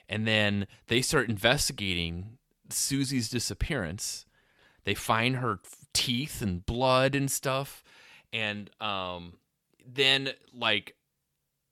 and then they start investigating Susie's disappearance. They find her teeth and blood and stuff, and um, then like